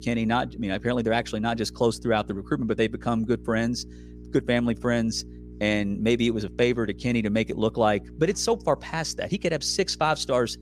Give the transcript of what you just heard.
kenny not i mean apparently they're actually not just close throughout the recruitment but they've become good friends good family friends and maybe it was a favor to Kenny to make it look like, but it's so far past that. He could have six, five stars